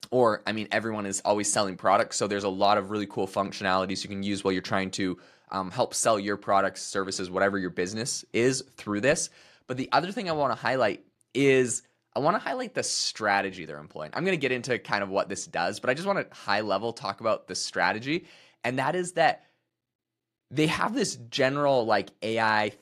or I mean, everyone is always selling products, so there's a lot of really cool functionalities you can use while you're trying to um, help sell your products, services, whatever your business is through this. But the other thing I want to highlight is, I want to highlight the strategy they're employing. I'm going to get into kind of what this does, but I just want to high level talk about the strategy, and that is that they have this general like AI